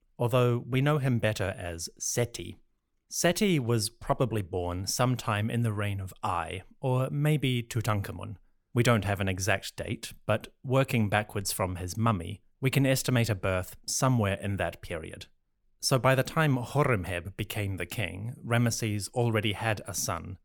although we know him better as Seti. Seti was probably born sometime in the reign of Ai, or maybe Tutankhamun. We don't have an exact date, but working backwards from his mummy, we can estimate a birth somewhere in that period. So by the time Horemheb became the king, Ramesses already had a son,